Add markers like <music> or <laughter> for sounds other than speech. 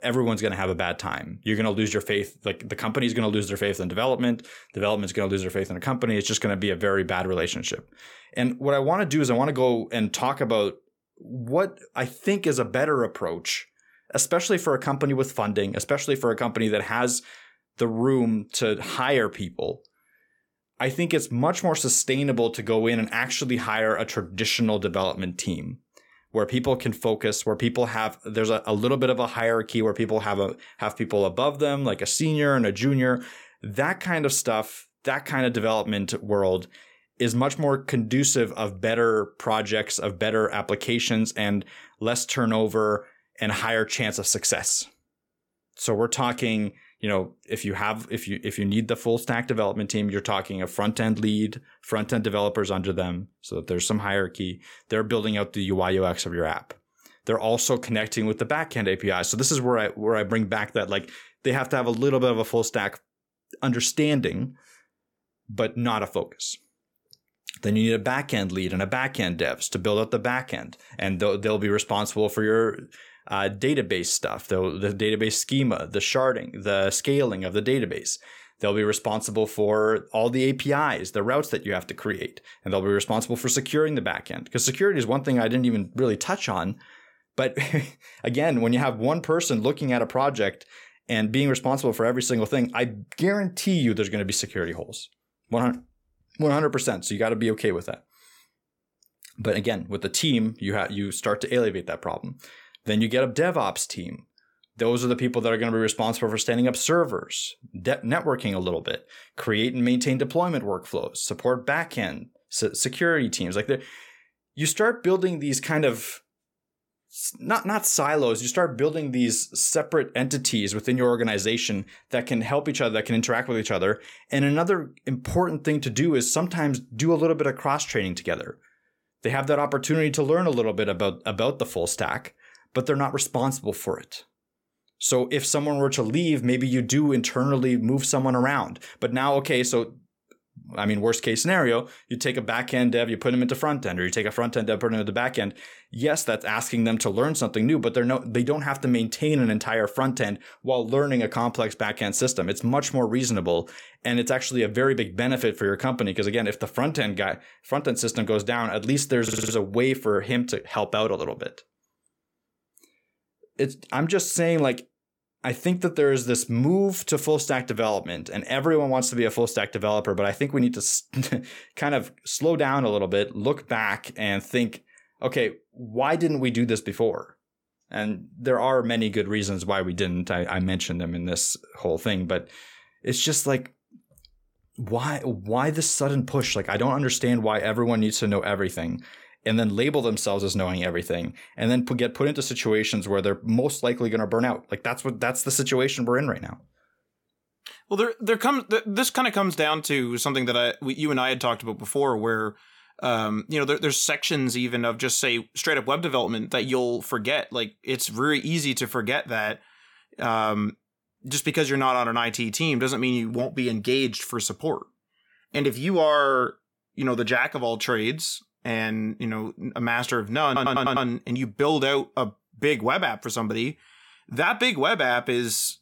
everyone's going to have a bad time you're going to lose your faith like the company's going to lose their faith in development development's going to lose their faith in a company it's just going to be a very bad relationship and what i want to do is i want to go and talk about what i think is a better approach especially for a company with funding especially for a company that has the room to hire people i think it's much more sustainable to go in and actually hire a traditional development team where people can focus where people have there's a, a little bit of a hierarchy where people have a have people above them like a senior and a junior that kind of stuff that kind of development world is much more conducive of better projects of better applications and less turnover and higher chance of success so we're talking you know if you have if you if you need the full stack development team you're talking a front end lead front end developers under them so that there's some hierarchy they're building out the ui ux of your app they're also connecting with the backend api so this is where i where i bring back that like they have to have a little bit of a full stack understanding but not a focus then you need a back end lead and a back end devs to build out the back end and they'll, they'll be responsible for your uh, database stuff the, the database schema the sharding the scaling of the database they'll be responsible for all the apis the routes that you have to create and they'll be responsible for securing the backend because security is one thing i didn't even really touch on but <laughs> again when you have one person looking at a project and being responsible for every single thing i guarantee you there's going to be security holes 100, 100% so you got to be okay with that but again with the team you, ha- you start to alleviate that problem then you get a DevOps team. Those are the people that are going to be responsible for standing up servers, de- networking a little bit, create and maintain deployment workflows, support backend se- security teams. Like You start building these kind of, not, not silos, you start building these separate entities within your organization that can help each other, that can interact with each other. And another important thing to do is sometimes do a little bit of cross training together. They have that opportunity to learn a little bit about, about the full stack. But they're not responsible for it. So if someone were to leave, maybe you do internally move someone around. But now, okay, so I mean, worst case scenario, you take a backend dev, you put them into front end, or you take a front end dev, put them into the back end. Yes, that's asking them to learn something new, but they're no they don't have to maintain an entire front end while learning a complex backend system. It's much more reasonable. And it's actually a very big benefit for your company. Cause again, if the front-end guy, front-end system goes down, at least there's a way for him to help out a little bit. It's, I'm just saying like I think that there is this move to full stack development and everyone wants to be a full stack developer, but I think we need to s- <laughs> kind of slow down a little bit, look back and think, okay, why didn't we do this before? And there are many good reasons why we didn't I, I mentioned them in this whole thing, but it's just like why why this sudden push like I don't understand why everyone needs to know everything. And then label themselves as knowing everything, and then put, get put into situations where they're most likely going to burn out. Like that's what that's the situation we're in right now. Well, there there comes this kind of comes down to something that I you and I had talked about before, where um, you know there, there's sections even of just say straight up web development that you'll forget. Like it's very easy to forget that um, just because you're not on an IT team doesn't mean you won't be engaged for support. And if you are, you know, the jack of all trades. And, you know, a master of none and you build out a big web app for somebody. That big web app is